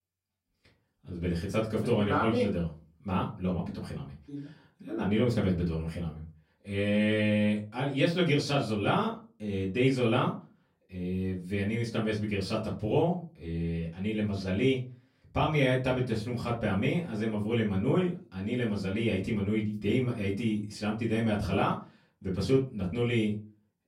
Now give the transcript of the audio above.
אז בלחיצת כפתור אני יכול להשתדר. מה? לא, מה פתאום חינמי? פעמי? אני לא משתמש בדברים חינמיים. יש לו גרסה זולה, די זולה, ואני משתמש בגרסת הפרו. אני למזלי, פעם היא הייתה בתשלום חד פעמי, אז הם עברו למנוי, אני למזלי הייתי מנוי די, הייתי, סילמתי די מההתחלה, ופשוט נתנו לי,